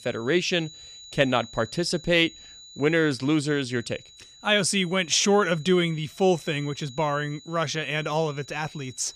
federation cannot participate. Winners, losers, your take. IOC went short of doing the full thing, which is barring Russia and all of its athletes